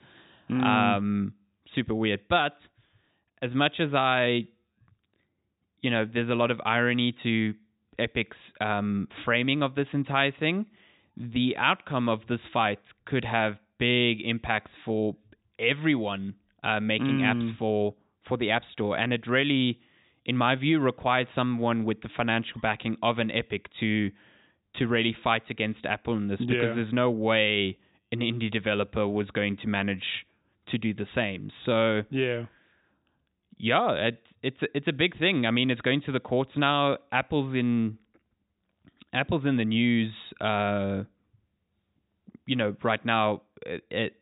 mm. um, super weird but as much as i you know there's a lot of irony to epics um, framing of this entire thing the outcome of this fight could have big impacts for everyone uh, making mm. apps for for the app store and it really in my view required someone with the financial backing of an epic to to really fight against apple in this because yeah. there's no way an indie developer was going to manage to do the same so yeah yeah it, it's it's a big thing i mean it's going to the courts now apple's in apple's in the news uh, you know right now